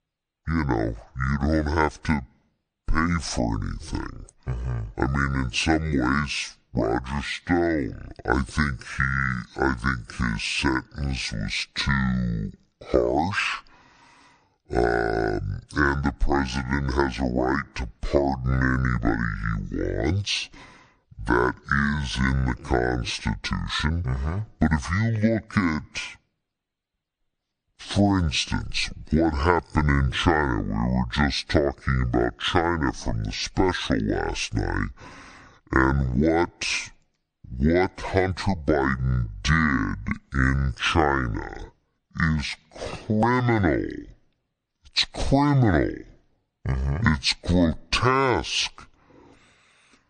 you know you don't have to. Pay for anything. Mm-hmm. I mean, in some ways, Roger Stone. I think he. I think his sentence was too harsh. Um, and the president has a right to pardon anybody he wants. That is in the Constitution. Mm-hmm. But if you look at, for instance, what happened in China, we were just talking about China from the special last night, and what what Hunter Biden did in China is criminal. It's criminal. Mm-hmm. It's grotesque.